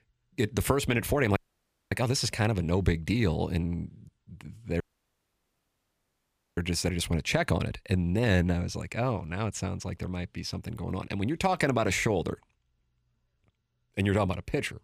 It, the first minute forty, I'm like, "Oh, this is kind of a no big deal," and they're just I they just want to check on it. And then I was like, "Oh, now it sounds like there might be something going on." And when you're talking about a shoulder, and you're talking about a pitcher,